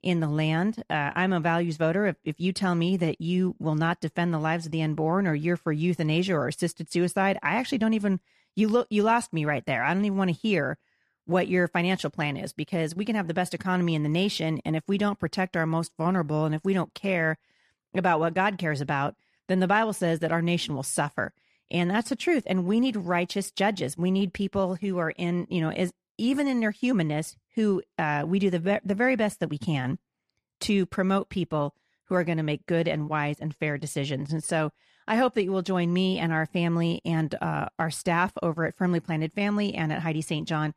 in the land. Uh, I'm a values voter. If, if you tell me that you will not defend the lives of the unborn, or you're for euthanasia or assisted suicide, I actually don't even you look you lost me right there. I don't even want to hear what your financial plan is because we can have the best economy in the nation, and if we don't protect our most vulnerable, and if we don't care about what God cares about, then the Bible says that our nation will suffer. And that's the truth. And we need righteous judges. We need people who are in, you know, is even in their humanness, who, uh, we do the, ve- the very best that we can to promote people who are going to make good and wise and fair decisions. And so I hope that you will join me and our family and, uh, our staff over at Firmly Planted Family and at Heidi St. John